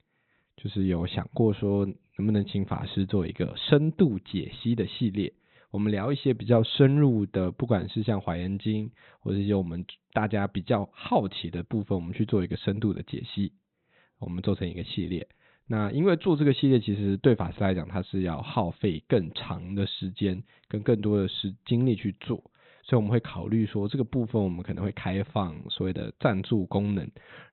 ，就是有想过说能不能请法师做一个深度解析的系列。我们聊一些比较深入的，不管是像《怀严经》或者是我们大家比较好奇的部分，我们去做一个深度的解析，我们做成一个系列。那因为做这个系列，其实对法师来讲，他是要耗费更长的时间跟更多的时精力去做。所以我们会考虑说，这个部分我们可能会开放所谓的赞助功能